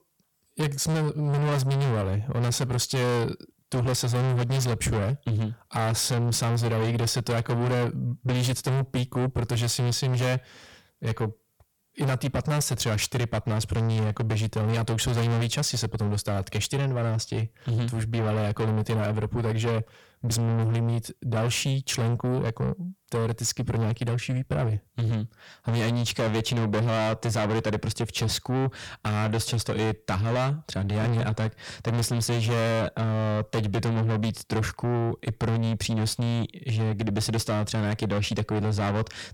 jak jsme minule zmiňovali, ona se prostě tuhle sezonu hodně zlepšuje mm-hmm. a jsem sám zvědavý, kde se to jako bude blížit tomu píku, protože si myslím, že jako i na té 15, třeba 4-15 pro ní je jako běžitelný a to už jsou zajímavé časy se potom dostávat ke 4-12, mm-hmm. to už bývaly jako limity na Evropu, takže bychom mohli mít další členku jako teoreticky pro nějaké další výpravy. Mm-hmm. Hlavně Anička většinou běhala ty závody tady prostě v Česku a dost často i tahala třeba Dianě mm. a tak, tak myslím si, že teď by to mohlo být trošku i pro ní přínosný, že kdyby se dostala třeba nějaký další takovýhle závod,